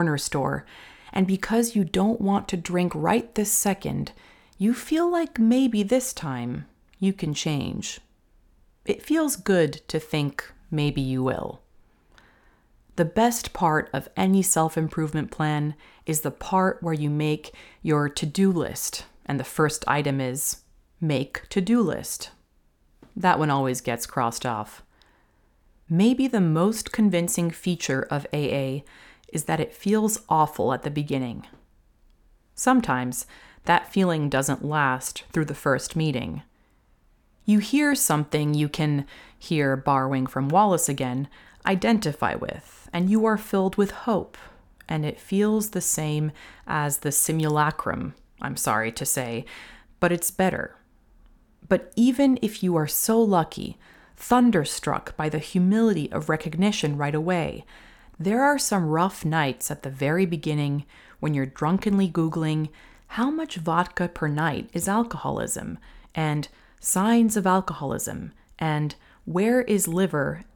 store, and because you don't want to drink right this second, you feel like maybe this time you can change. It feels good to think maybe you will. The best part of any self improvement plan is the part where you make your to do list, and the first item is make to do list. That one always gets crossed off. Maybe the most convincing feature of AA is that it feels awful at the beginning. Sometimes that feeling doesn't last through the first meeting. You hear something you can hear, borrowing from Wallace again. Identify with, and you are filled with hope, and it feels the same as the simulacrum, I'm sorry to say, but it's better. But even if you are so lucky, thunderstruck by the humility of recognition right away, there are some rough nights at the very beginning when you're drunkenly Googling how much vodka per night is alcoholism, and signs of alcoholism, and where is liver